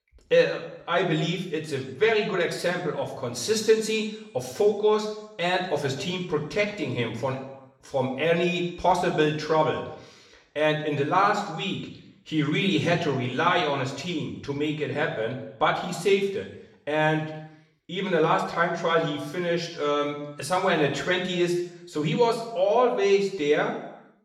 uh, I believe it's a very good example of consistency, of focus and of his team protecting him from, from any possible trouble. And in the last week, he really had to rely on his team to make it happen. But he saved it. And even the last time trial, he finished um, somewhere in the 20s. So he was always there,